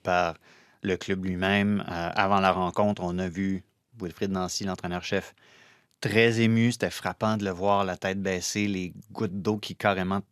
par le club lui-même. Euh, avant la rencontre, on a vu Wilfred Nancy, l'entraîneur-chef, très ému. C'était frappant de le voir, la tête baissée, les gouttes d'eau qui carrément